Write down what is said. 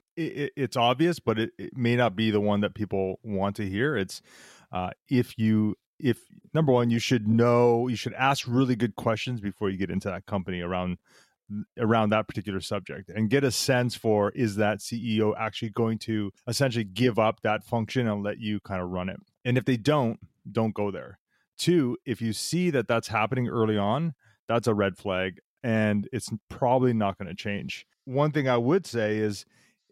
it, it, it's obvious, but it, it may not be the one that people want to hear. It's uh, if you, if number one, you should know, you should ask really good questions before you get into that company around. Around that particular subject and get a sense for is that CEO actually going to essentially give up that function and let you kind of run it? And if they don't, don't go there. Two, if you see that that's happening early on, that's a red flag and it's probably not going to change. One thing I would say is